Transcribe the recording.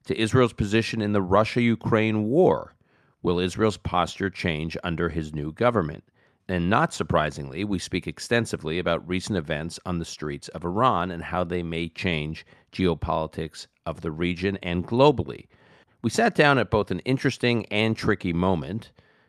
To Israel's position in the Russia Ukraine war. Will Israel's posture change under his new government? And not surprisingly, we speak extensively about recent events on the streets of Iran and how they may change geopolitics of the region and globally. We sat down at both an interesting and tricky moment